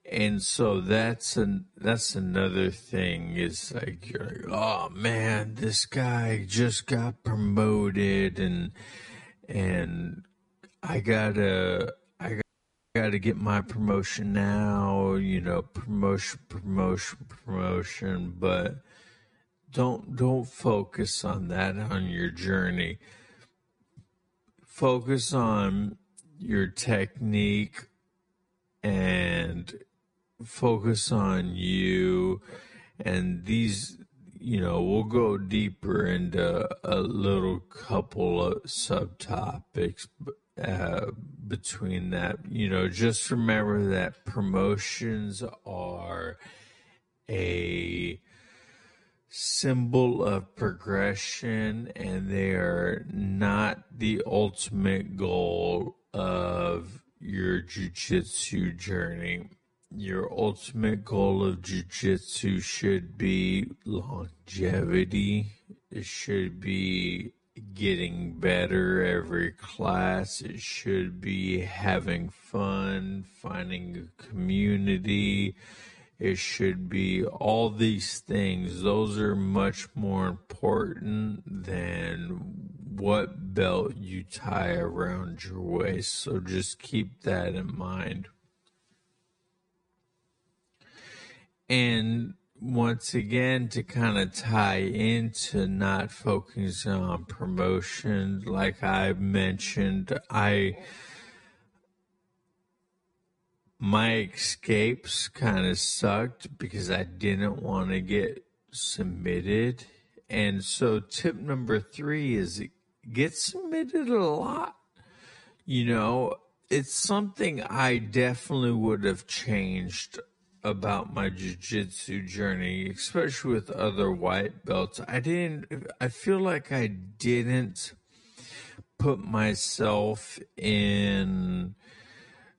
so that's a, that's another thing is like you're like, oh man, this guy just got promoted, and and I gotta I gotta get my promotion now, you know, promotion, promotion, promotion. But don't don't focus on that on your journey. Focus on your technique, and focus on you. And these, you know, we'll go deeper into a little couple of subtopics uh, between that. You know, just remember that promotions are a symbol of progression and they are not the ultimate goal of your jiu-jitsu journey. Your ultimate goal of jiu-jitsu should be longevity. It should be getting better every class. It should be having fun, finding a community. It should be all these things. Those are much more important than what belt you tie around your waist. So just keep that in mind. And once again to kind of tie into not focusing on promotion, like I mentioned, I my escapes kind of sucked because i didn't want to get submitted and so tip number 3 is get submitted a lot you know it's something i definitely would have changed about my jiu-jitsu journey especially with other white belts i didn't i feel like i didn't put myself in